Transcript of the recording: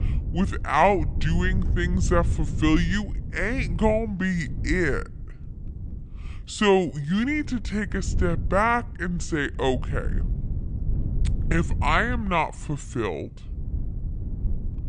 without doing things that fulfill you ain't going to be it so you need to take a step back and say okay if i am not fulfilled